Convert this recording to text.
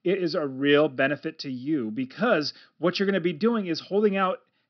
it is a real benefit to you because what you're gonna be doing is holding out,